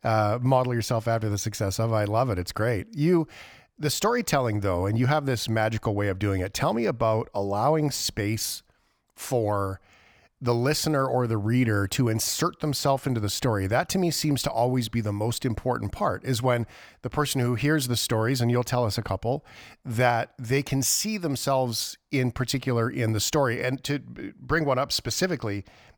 model yourself after the success of. I love it; it's great. You, the storytelling though, and you have this magical way of doing it. Tell me about allowing space for. The listener or the reader to insert themselves into the story. That to me seems to always be the most important part is when the person who hears the stories, and you'll tell us a couple, that they can see themselves in particular in the story. And to bring one up specifically